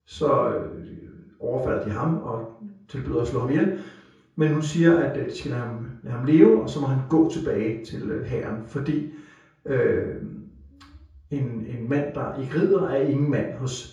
Så overfalder de ham og tilbyder at slå ham ihjel. Men hun siger, at de skal lade ham, lade ham leve, og så må han gå tilbage til hæren, fordi øh, en, en mand, der ikke rider, er ingen mand hos